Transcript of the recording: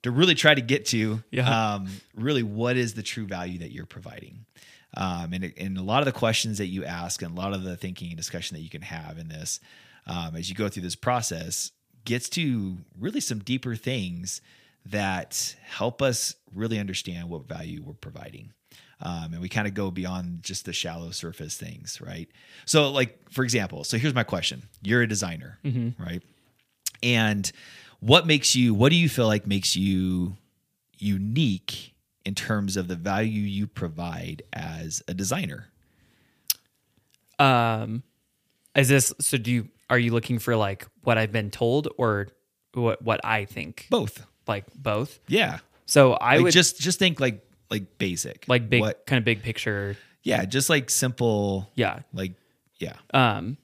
to really try to get to, yeah. um, really what is the true value that you're providing. Um, and, and a lot of the questions that you ask, and a lot of the thinking and discussion that you can have in this, um, as you go through this process gets to really some deeper things that help us really understand what value we're providing um, and we kind of go beyond just the shallow surface things right so like for example so here's my question you're a designer mm-hmm. right and what makes you what do you feel like makes you unique in terms of the value you provide as a designer um is this so do you are you looking for like what I've been told or what what I think? Both. Like both. Yeah. So I like would just just think like like basic. Like big what? kind of big picture. Yeah, just like simple. Yeah. Like yeah. Um,